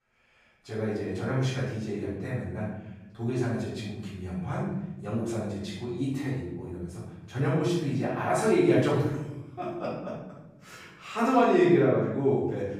제가 이제 전현무 씨가 DJ 할때 맨날 독일 사는 제 친구 김영환, 영국 사는 제 친구 이태림 뭐 이러면서 전현무 씨도 이제 알아서 얘기할 정도로 하도 많이 얘기라 가지고, 예,